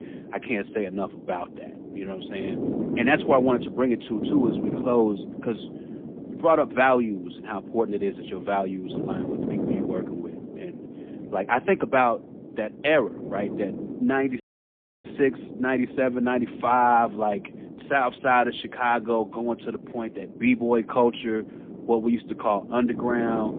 i can't say enough about that you know what i'm saying and that's where i wanted to bring it to too as we close because you brought up values and how important it is that your values align with the people you're working with and like i think about that era right that 96 97 95 like south side of chicago going to the point that b-boy culture what we used to call underground